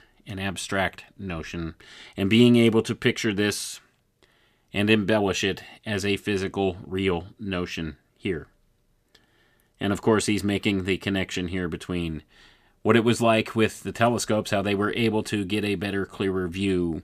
an abstract notion. And being able to picture this and embellish it as a physical real notion here and of course he's making the connection here between what it was like with the telescopes how they were able to get a better clearer view